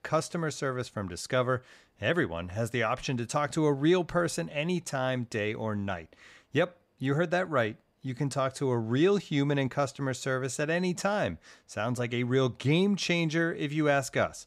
customer service from Discover, everyone has the option to talk to a real person anytime, day or night. Yep, you heard that right. You can talk to a real human in customer service at any time. Sounds like a real game changer if you ask us.